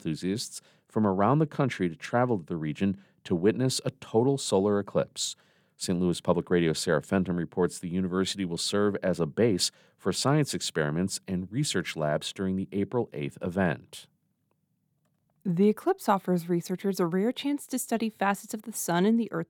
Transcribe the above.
from around the country to travel to the region to witness a total solar eclipse. St. Louis Public Radio Sarah Fenton reports the university will serve as a base for science experiments and research labs during the April 8th event. The eclipse offers researchers a rare chance to study facets of the sun and the